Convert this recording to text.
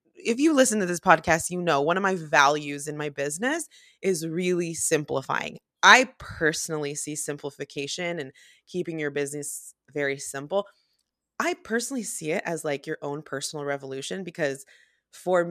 if you listen to this podcast you know one of my values in my business is really simplifying i personally see simplification and keeping your business very simple i personally see it as like your own personal revolution because For